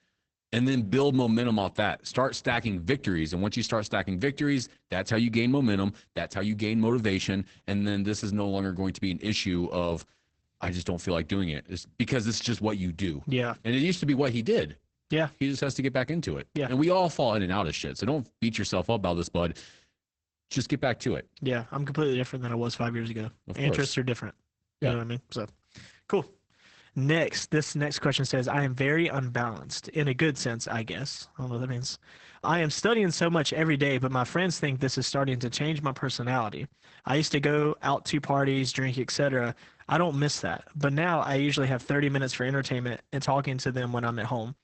and then build momentum off that. Start stacking victories. And once you start stacking victories, that's how you gain momentum. That's how you gain motivation. And then this is no longer going to be an issue of, I just don't feel like doing it. It's because it's just what you do. Yeah. And it used to be what he did. Yeah. He just has to get back into it. Yeah. And we all fall in and out of shit. So don't beat yourself up about this, bud just get back to it. Yeah, I'm completely different than I was 5 years ago. Of Interests course. are different. Yeah. You know what I mean? So Cool. Next, this next question says I am very unbalanced in a good sense, I guess. I don't know what that means. I am studying so much every day, but my friends think this is starting to change my personality. I used to go out to parties, drink, etc. I don't miss that. But now I usually have 30 minutes for entertainment and talking to them when I'm at home.